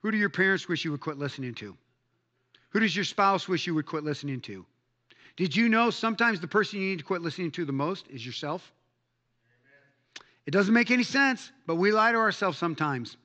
Who do your parents wish you would quit listening to? Who does your spouse wish you would quit listening to? Did you know sometimes the person you need to quit listening to the most is yourself? Amen. It doesn't make any sense, but we lie to ourselves sometimes.